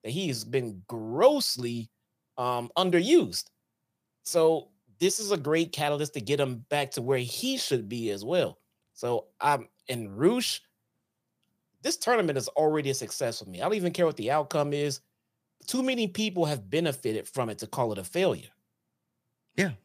that he's been grossly um underused. So this is a great catalyst to get him back to where he should be as well. So I'm in Roosh. This tournament is already a success for me i don't even care what the outcome is too many people have benefited from it to call it a failure yeah